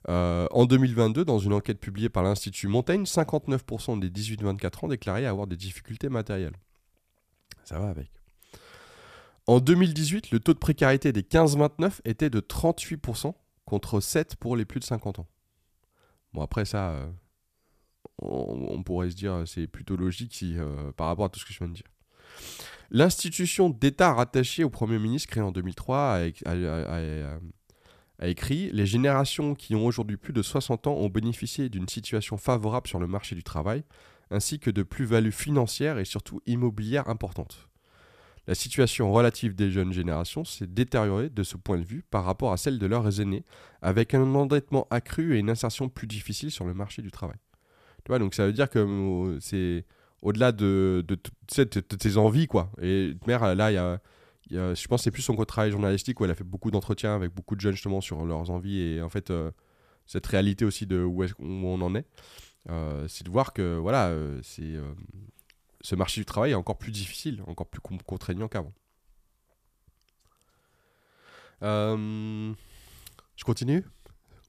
Euh, en 2022, dans une enquête publiée par l'Institut Montaigne, 59% des 18-24 ans déclaraient avoir des difficultés matérielles. Ça va avec. En 2018, le taux de précarité des 15-29 était de 38% contre 7% pour les plus de 50 ans. Bon, après ça... Euh on pourrait se dire c'est plutôt logique si, euh, par rapport à tout ce que je viens de dire. L'institution d'État rattachée au Premier ministre créée en 2003 a, ex- a-, a-, a-, a-, a écrit Les générations qui ont aujourd'hui plus de 60 ans ont bénéficié d'une situation favorable sur le marché du travail ainsi que de plus-values financières et surtout immobilières importantes. La situation relative des jeunes générations s'est détériorée de ce point de vue par rapport à celle de leurs aînés avec un endettement accru et une insertion plus difficile sur le marché du travail. Ouais, donc ça veut dire que c'est au-delà de ses envies. quoi. Et Mère, là, il y a, y a, je pense que c'est plus son travail journalistique où elle a fait beaucoup d'entretiens avec beaucoup de jeunes justement sur leurs envies et en fait euh, cette réalité aussi de où est-ce on en est. Euh, c'est de voir que voilà euh, c'est euh, ce marché du travail est encore plus difficile, encore plus com- contraignant qu'avant. Euh, je continue